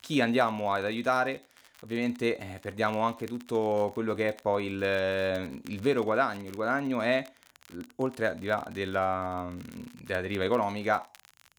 chi andiamo ad aiutare, ovviamente eh, perdiamo anche tutto quello che è poi il, il vero guadagno. Il guadagno è oltre al di là della, della deriva economica,